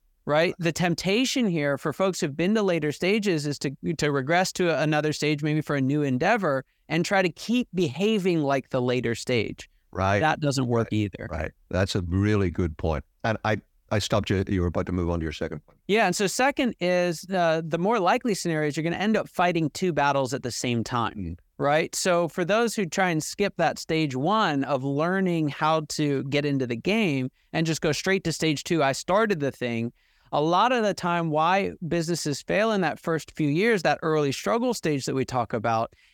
right. The temptation here for folks who've been to later stages is to, to regress to a, another stage, maybe for a new endeavor and try to keep behaving like the later stage. Right. That doesn't work right. either. Right. That's a really good point. And I, I stopped you. You were about to move on to your second. One. Yeah. And so second is uh, the more likely scenario is you're going to end up fighting two battles at the same time. Right. So for those who try and skip that stage one of learning how to get into the game and just go straight to stage two, I started the thing. A lot of the time, why businesses fail in that first few years, that early struggle stage that we talk about